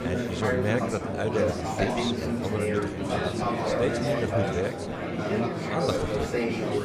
En je zult merken dat het uitdelen van tips en andere nuttige informatie steeds minder goed werkt om aandacht te trekken.